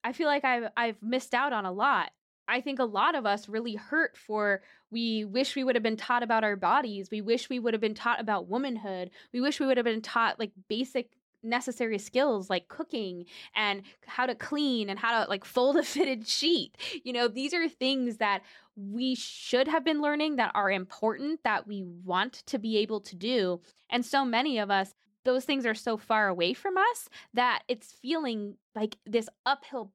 i feel like i've i've missed out on a lot i think a lot of us really hurt for we wish we would have been taught about our bodies we wish we would have been taught about womanhood we wish we would have been taught like basic necessary skills like cooking and how to clean and how to like fold a fitted sheet you know these are things that we should have been learning that are important that we want to be able to do and so many of us those things are so far away from us that it's feeling like this uphill